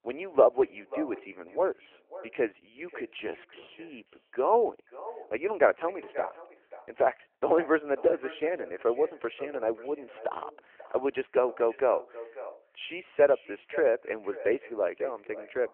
When you love what you do, it's even worse because you could just keep going. Like you don't got to tell me to stop. In fact, the only person that does is Shannon. If it wasn't for Shannon, i wouldn't stop. I would just go go go. She set up this trip and was basically like, Yo, I'm taking a trip.